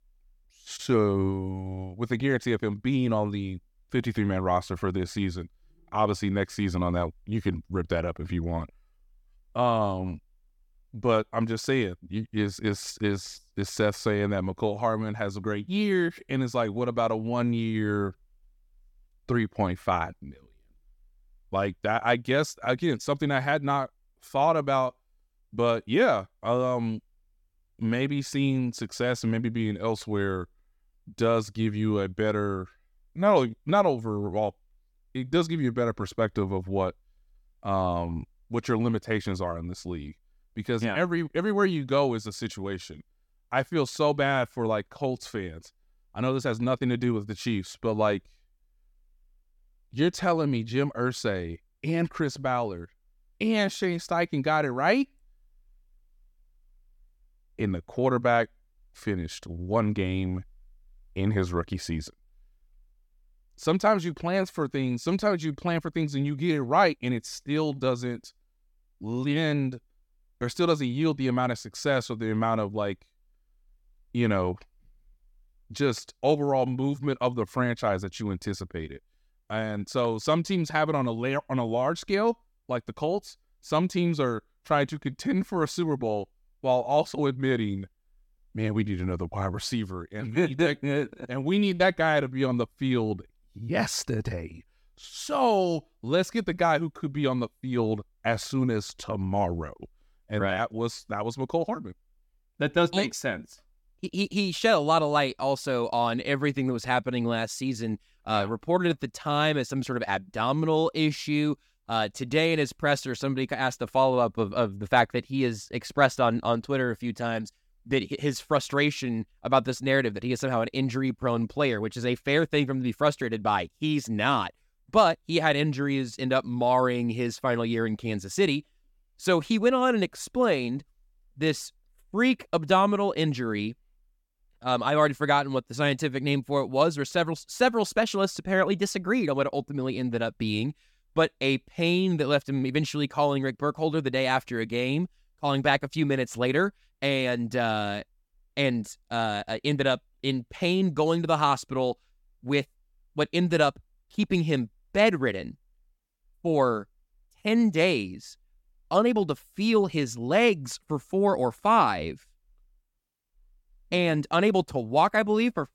So with the guarantee of him being on the 53-man roster for this season, obviously next season on that you can rip that up if you want. Um but I'm just saying, is is is is Seth saying that McCole Harmon has a great year, and it's like, what about a one-year, three point five million, like that? I guess again, something I had not thought about. But yeah, um, maybe seeing success and maybe being elsewhere does give you a better, not only not overall, it does give you a better perspective of what, um, what your limitations are in this league because yeah. every, everywhere you go is a situation i feel so bad for like colts fans i know this has nothing to do with the chiefs but like you're telling me jim ursay and chris ballard and shane steichen got it right in the quarterback finished one game in his rookie season sometimes you plan for things sometimes you plan for things and you get it right and it still doesn't lend there still doesn't yield the amount of success or the amount of like, you know, just overall movement of the franchise that you anticipated. And so some teams have it on a layer on a large scale, like the Colts. Some teams are trying to contend for a Super Bowl while also admitting, man, we need another wide receiver. And we need that, and we need that guy to be on the field yesterday. So let's get the guy who could be on the field as soon as tomorrow. And right. that was that was McCall horn that does make it, sense he he shed a lot of light also on everything that was happening last season uh yeah. reported at the time as some sort of abdominal issue uh today in his press or somebody asked a follow-up of, of the fact that he has expressed on on twitter a few times that his frustration about this narrative that he is somehow an injury prone player which is a fair thing for him to be frustrated by he's not but he had injuries end up marring his final year in kansas city so he went on and explained this freak abdominal injury. Um, I've already forgotten what the scientific name for it was, or several several specialists apparently disagreed on what it ultimately ended up being. But a pain that left him eventually calling Rick Burkholder the day after a game, calling back a few minutes later, and uh, and uh, ended up in pain, going to the hospital with what ended up keeping him bedridden for ten days unable to feel his legs for four or five and unable to walk, I believe, for